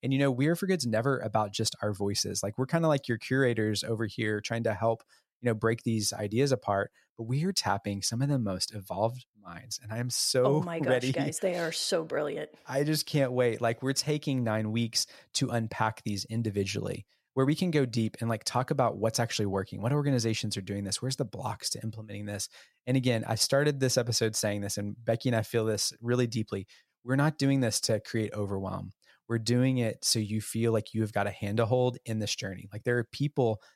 And you know, We are for good's never about just our voices. Like we're kind of like your curators over here trying to help you know break these ideas apart but we are tapping some of the most evolved minds and i am so oh my gosh ready. guys they are so brilliant i just can't wait like we're taking nine weeks to unpack these individually where we can go deep and like talk about what's actually working what organizations are doing this where's the blocks to implementing this and again i started this episode saying this and becky and i feel this really deeply we're not doing this to create overwhelm we're doing it so you feel like you have got a hand to hold in this journey like there are people